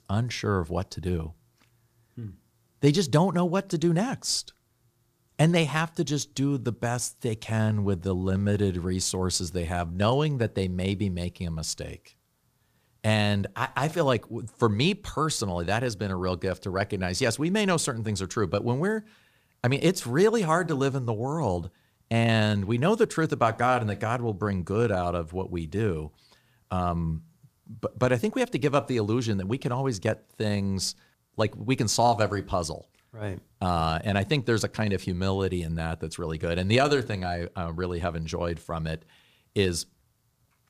unsure of what to do. Hmm. They just don't know what to do next. And they have to just do the best they can with the limited resources they have, knowing that they may be making a mistake. And I, I feel like for me personally, that has been a real gift to recognize yes, we may know certain things are true, but when we're, I mean, it's really hard to live in the world and we know the truth about God and that God will bring good out of what we do. Um, but, but I think we have to give up the illusion that we can always get things like we can solve every puzzle right uh, and i think there's a kind of humility in that that's really good and the other thing i uh, really have enjoyed from it is